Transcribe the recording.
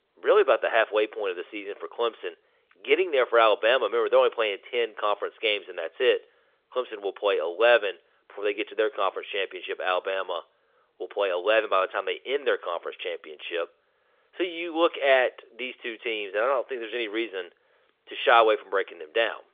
really about the halfway point of the season for Clemson getting there for Alabama. Remember, they're only playing 10 conference games, and that's it. Clemson will play 11 before they get to their conference championship. Alabama will play 11 by the time they end their conference championship. So you look at these two teams, and I don't think there's any reason to shy away from breaking them down.